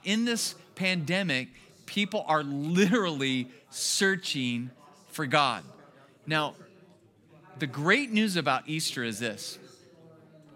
in this pandemic. People are literally searching for God. Now, the great news about Easter is this